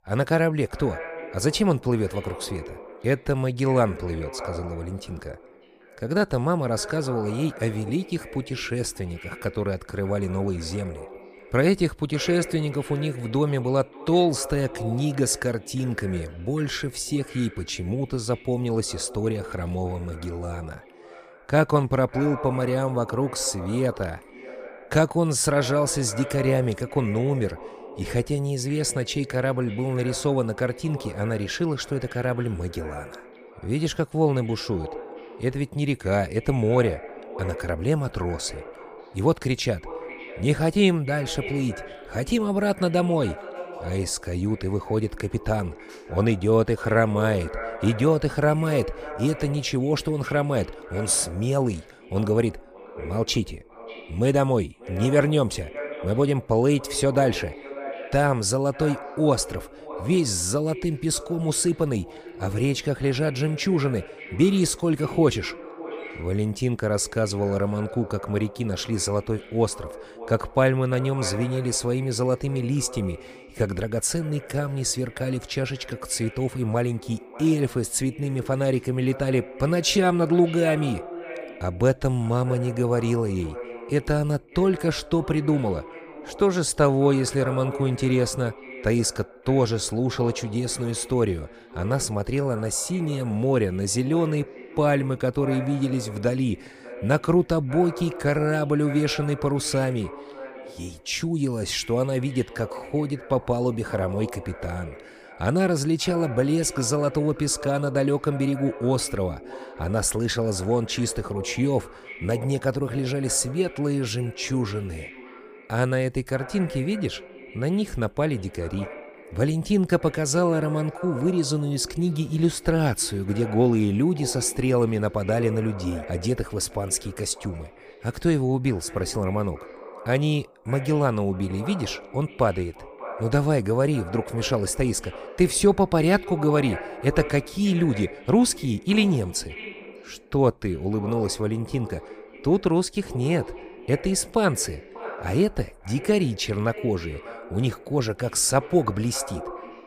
А на корабле кто? А зачем он плывет вокруг света? — Это Магеллан плывет, — сказала Валентинка. Когда-то мама рассказывала ей о великих путешественниках, которые открывали новые земли. Про этих путешественников у них в доме была толстая книга с картинками. Больше всех ей почему-то запомнилась история хромого Магеллана. Как он проплыл по морям вокруг света. Как он сражался с дикарями, как он умер. И хотя неизвестно, чей корабль был нарисован на картинке, она решила, что это корабль Магеллана. Видишь, как волны бушуют? Это ведь не река, это море, а на корабле матросы. И вот кричат — «Не хотим дальше плыть! Хотим обратно домой!» А из каюты выходит капитан. Он идет и хромает, идет и хромает. И это ничего, что он хромает. Он смелый. Он говорит «Молчите! Мы домой! Не вернемся! Мы будем плыть все дальше!» Там золотой остров, весь с золотым песком усыпанный, а в речках лежат жемчужины. Бери сколько хочешь. Валентинка рассказывала Романку, как моряки нашли золотой остров, как пальмы на нем звенели своими золотыми листьями, и как драгоценные камни сверкали в чашечках цветов, и маленькие эльфы с цветными фонариками летали по ночам над лугами. Об этом мама не говорила ей. Это она только что придумала. Что же с того, если Романку интересно? Таиска тоже слушала чудесную историю. Она смотрела на синее море, на зеленые пальмы, которые виделись вдали, на крутобокий корабль, увешанный парусами. Ей чуялось, что она видит, как ходит по палубе хромой капитан. Она различала блеск золотого песка на далеком берегу острова. Она слышала звон чистых ручьев, на дне которых лежали светлые жемчужины. «А на этой картинке, видишь, на них напали дикари», Валентинка показала Романку вырезанную из книги иллюстрацию, где голые люди со стрелами нападали на людей, одетых в испанские костюмы. «А кто его убил?» — спросил Романок. «Они Магеллана убили, видишь? Он падает». «Ну давай, говори», — вдруг вмешалась Таиска. «Ты все по порядку говори. Это какие люди, русские или немцы?» «Что ты?» — улыбнулась Валентинка. «Тут русских нет. Это испанцы». А это дикари чернокожие, у них кожа как сапог блестит.